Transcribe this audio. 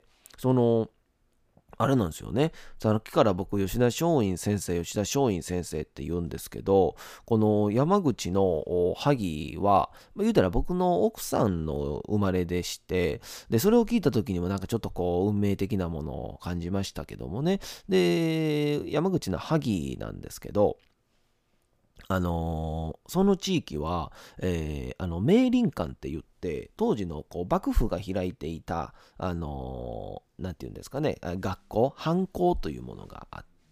。そのあれなんですよね。さっきから僕、吉田松陰先生、吉田松陰先生って言うんですけど、この山口の萩は、言うたら僕の奥さんの生まれでして、それを聞いた時にもなんかちょっとこう、運命的なものを感じましたけどもね。で、山口の萩なんですけど、あのー、その地域は明、えー、林館って言って当時のこう幕府が開いていた何、あのー、て言うんですかね学校藩校というものがあっ